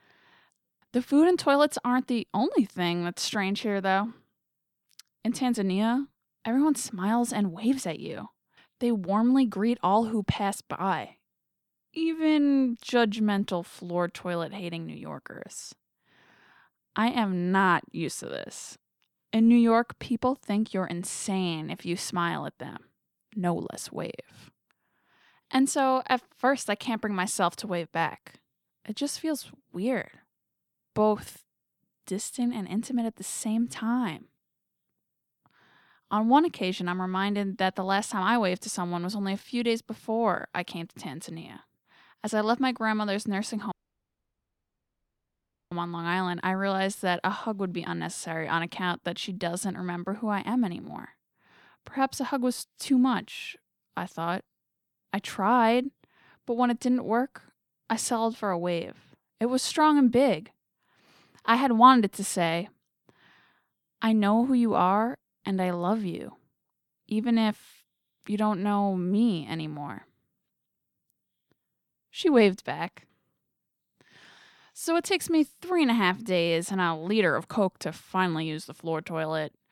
The food and toilets aren't the only thing that's strange here, though. In Tanzania, everyone smiles and waves at you. They warmly greet all who pass by, even judgmental floor toilet hating New Yorkers. I am not used to this. In New York, people think you're insane if you smile at them, no less wave. And so, at first, I can't bring myself to wave back. It just feels weird. Both distant and intimate at the same time. On one occasion, I'm reminded that the last time I waved to someone was only a few days before I came to Tanzania. As I left my grandmother's nursing home on Long Island, I realized that a hug would be unnecessary on account that she doesn't remember who I am anymore. Perhaps a hug was too much, I thought. I tried, but when it didn't work, I settled for a wave. It was strong and big. I had wanted it to say, I know who you are and I love you, even if you don't know me anymore. She waved back. So it takes me three and a half days and a liter of coke to finally use the floor toilet.